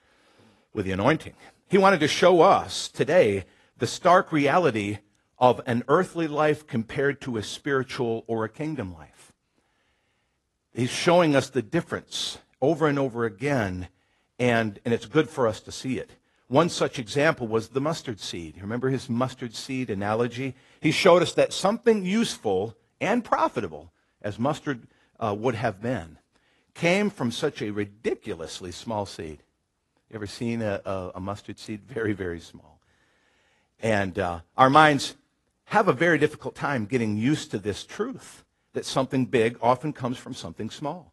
with the anointing. He wanted to show us today the stark reality of an earthly life compared to a spiritual or a kingdom life. He's showing us the difference over and over again and, and it's good for us to see it one such example was the mustard seed you remember his mustard seed analogy he showed us that something useful and profitable as mustard uh, would have been came from such a ridiculously small seed you ever seen a, a, a mustard seed very very small and uh, our minds have a very difficult time getting used to this truth that something big often comes from something small